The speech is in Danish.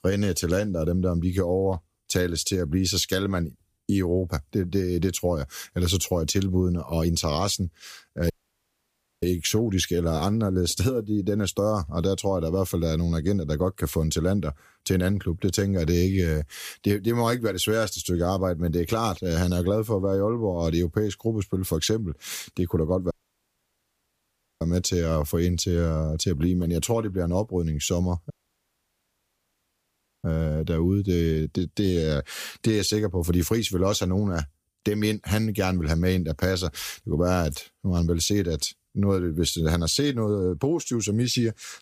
rene til og dem der, om de kan overtales til at blive, så skal man i Europa. Det, det, det, tror jeg. Eller så tror jeg, at tilbudene og interessen er eksotisk eller anderledes steder, de, den er større. Og der tror jeg, at der i hvert fald er nogle agenter, der godt kan få en lander til en anden klub. Det tænker jeg, det ikke... Det, det, må ikke være det sværeste stykke arbejde, men det er klart, at han er glad for at være i Aalborg og det europæiske gruppespil for eksempel. Det kunne da godt være med til at få ind til, til at, blive. Men jeg tror, det bliver en oprydning uh, derude. Det, det, det, er, det er jeg sikker på, fordi Friis vil også have nogle af dem ind, han gerne vil have med en, der passer. Det kunne være, at man vil se set, at noget, hvis han har set noget positivt, som I siger,